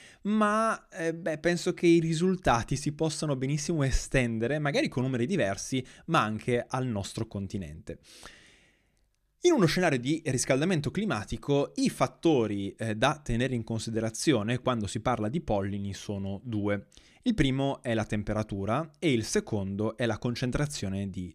ma eh, beh, penso che i risultati si possano benissimo estendere, magari con numeri diversi, ma anche al nostro continente. In uno scenario di riscaldamento climatico, i fattori da tenere in considerazione quando si parla di pollini sono due: il primo è la temperatura e il secondo è la concentrazione di